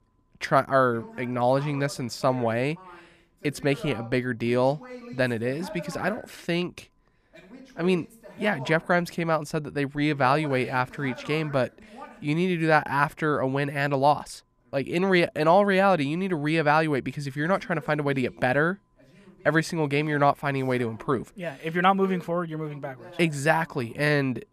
or or acknowledging this in some way, it's making it a bigger deal than it is because I don't think. I mean, yeah, Jeff Grimes came out and said that they reevaluate after each game, but you need to do that after a win and a loss. Like, in, rea- in all reality, you need to reevaluate because if you're not trying to find a way to get better every single game, you're not finding a way to improve. Yeah, if you're not moving forward, you're moving backwards. Exactly. And,